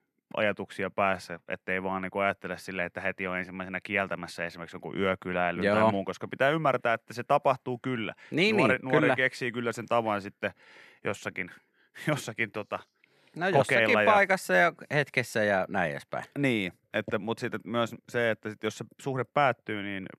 ajatuksia päässä, ettei vaan niin kuin ajattele silleen, että heti on ensimmäisenä kieltämässä esimerkiksi jonkun yökyläilyn tai muun, koska pitää ymmärtää, että se tapahtuu kyllä. Niin, nuori niin, nuori kyllä. keksii kyllä sen tavan sitten jossakin tota jossakin, tuota no, jossakin paikassa ja, ja hetkessä ja näin edespäin. Niin, että, mutta sitten myös se, että jos se suhde päättyy, niin